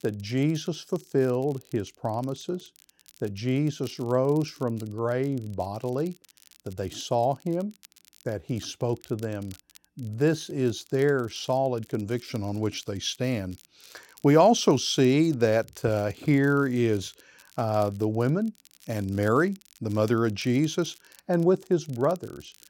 that Jesus fulfilled His promises, that Jesus rose from the grave bodily, that they saw Him, that He spoke to them. This is their solid conviction on which they stand. We also see that uh, here is uh, the women and Mary, the mother of Jesus, and with his brothers.